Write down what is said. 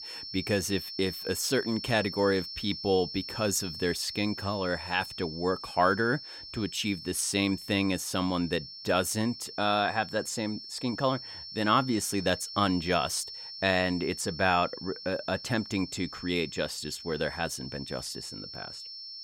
Because if, if a certain category of people, because of their skin color, have to work harder to achieve the same thing as someone that doesn't uh, have that same skin color, then obviously that's unjust. And it's about r- attempting to create justice where there hasn't been justice in the past.